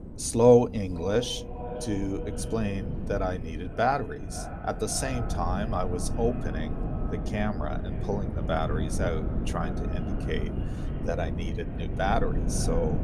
slow English to explain that I needed batteries. At the same time, I was opening the camera and pulling the batteries out, trying to indicate. That I needed new batteries, so